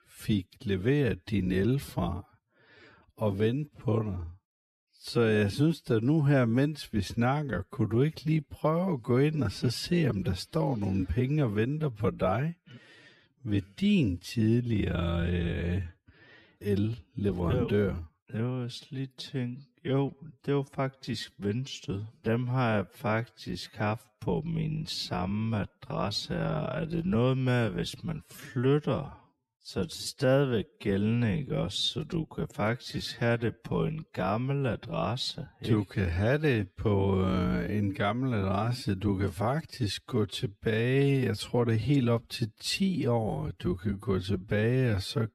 fik leveret din el og vente på dig. Så jeg synes da nu her, mens vi snakker, kunne du ikke lige prøve at gå ind og så se, om der står nogle penge og venter på dig ved din tidligere øh, elleverandør? el-leverandør? Det var også lidt tænkt. Jo, det var faktisk venstød. Dem har jeg faktisk haft på min samme adresse. Er det noget med, at hvis man flytter, så det er stadigvæk gældende, ikke også? Så du kan faktisk have det på en gammel adresse? Ikke? Du kan have det på en gammel adresse. Du kan faktisk gå tilbage, jeg tror det er helt op til 10 år, du kan gå tilbage og så